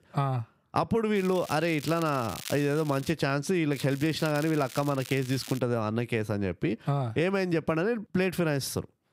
అప్పుడు వీళ్ళు అరే ఇట్లా ఇదేదో మంచి ఛాన్స్ వీళ్ళకి హెల్ప్ చేసినా గానీ అక్క మన కేసు తీసుకుంటుంది అన్న కేసు అని చెప్పి ఏమైనా చెప్పాడని ప్లేట్ ఫిరాయిస్తారు